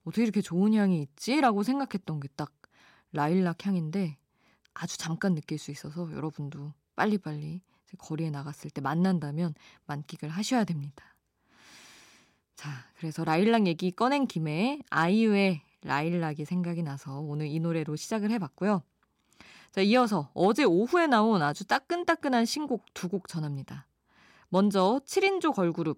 어떻게 이렇게 좋은 향이 있지? 라고 생각했던 게딱 라일락 향인데 아주 잠깐 느낄 수 있어서 여러분도 빨리빨리 거리에 나갔을 때 만난다면 만끽을 하셔야 됩니다. 자, 그래서 라일락 얘기 꺼낸 김에 아이유의 라일락이 생각이 나서 오늘 이 노래로 시작을 해봤고요. 자, 이어서 어제 오후에 나온 아주 따끈따끈한 신곡 두곡 전합니다. 먼저 7인조